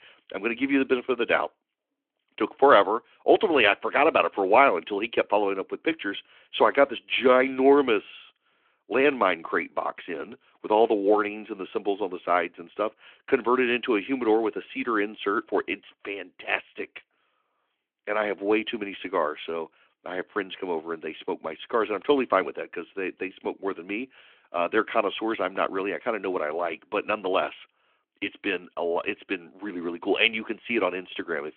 I'm going to give you the benefit of the doubt. It took forever. Ultimately, I forgot about it for a while until he kept following up with pictures. So I got this ginormous landmine crate box in with all the warnings and the symbols on the sides and stuff, converted into a humidor with a cedar insert for it's fantastic. And I have way too many cigars. So I have friends come over and they smoke my cigars. And I'm totally fine with that because they, they smoke more than me. Uh, they're connoisseurs i'm not really i kind of know what i like but nonetheless it's been a it's been really really cool and you can see it on instagram if